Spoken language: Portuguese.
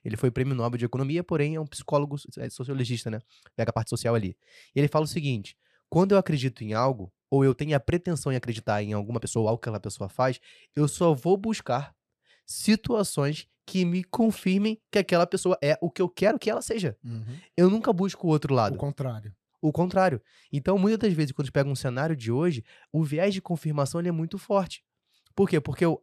Ele foi prêmio Nobel de Economia, porém é um psicólogo, é sociologista, né? Pega a parte social ali. E ele fala o seguinte: quando eu acredito em algo, ou eu tenho a pretensão em acreditar em alguma pessoa, ou algo que aquela pessoa faz, eu só vou buscar situações que me confirmem que aquela pessoa é o que eu quero que ela seja. Uhum. Eu nunca busco o outro lado. O contrário. O contrário. Então, muitas das vezes, quando a gente pega um cenário de hoje, o viés de confirmação ele é muito forte. Por quê? Porque eu